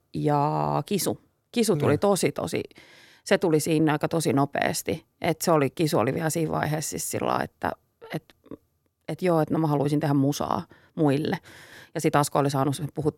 ja Kisu. Kisu tuli okay. tosi, tosi, se tuli siinä aika tosi nopeasti. Että se oli, Kisu oli vielä siinä vaiheessa siis sillä että et, et joo, että no mä haluaisin tehdä musaa muille. Ja sitten Asko oli saanut